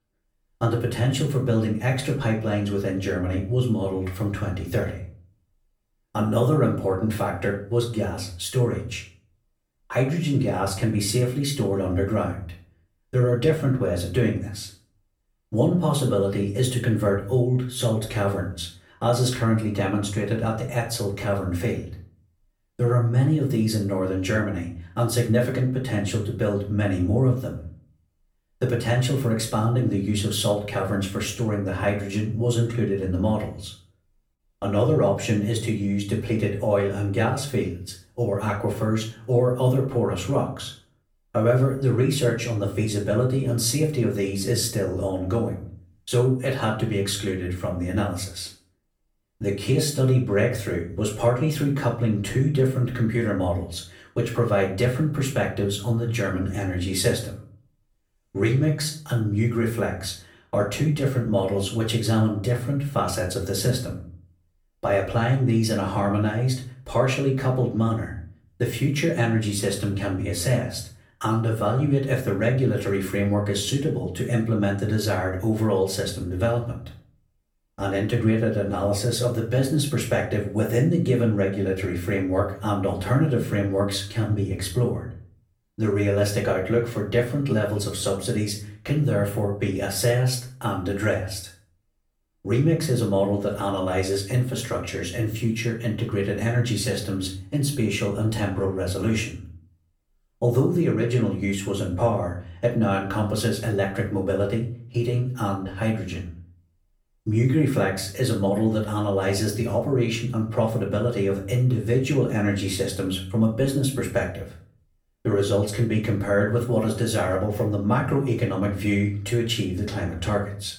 and the potential for building extra pipelines within Germany was modelled from 2030. Another important factor was gas storage. Hydrogen gas can be safely stored underground. There are different ways of doing this. One possibility is to convert old salt caverns, as is currently demonstrated at the Etzel cavern field. There are many of these in northern Germany, and significant potential to build many more of them. The potential for expanding the use of salt caverns for storing the hydrogen was included in the models. Another option is to use depleted oil and gas fields, or aquifers, or other porous rocks. However, the research on the feasibility and safety of these is still ongoing, so it had to be excluded from the analysis. The case study breakthrough was partly through coupling two different computer models, which provide different perspectives on the German energy system. Remix and Mugreflex are two different models which examine different facets of the system. By applying these in a harmonised, partially coupled manner, the future energy system can be assessed and evaluate if the regulatory framework is suitable to implement the desired overall system development. An integrated analysis of the business perspective within the given regulatory framework and alternative frameworks can be explored. The realistic outlook for different levels of subsidies can therefore be assessed and addressed. Remix is a model that analyses infrastructures in future integrated energy systems in spatial and temporal resolution. Although the original use was in power, it now encompasses electric mobility, heating and hydrogen. Mugriflex is a model that analyses the operation and profitability of individual energy systems from a business perspective the results can be compared with what is desirable from the macroeconomic view to achieve the climate targets